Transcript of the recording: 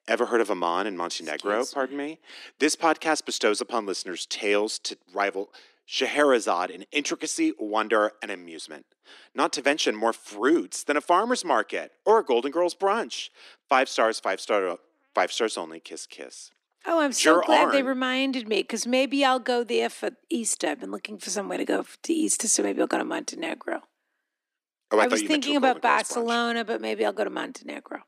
Ever heard of Amon in Montenegro? Yes. Pardon me? This podcast bestows upon listeners tales to rival Shahrazad in intricacy, wonder, and amusement. Not to mention more fruits than a farmer's market or a golden girls brunch. Five stars, five stars, five stars only. Kiss kiss. Oh, I'm so Your glad arm. they reminded me. Cause maybe I'll go there for Easter. I've been looking for some way to go to Easter. So maybe I'll go to Montenegro. Oh, I, I was thinking about Barcelona, brunch. but maybe I'll go to Montenegro.